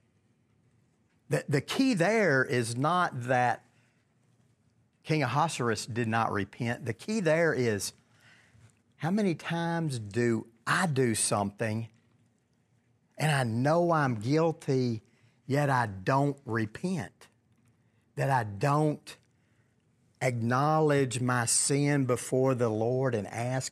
The, the key there is not that King Ahasuerus did not repent. The key there is how many times do I do something, and I know I'm guilty, yet I don't repent? That I don't acknowledge my sin before the Lord and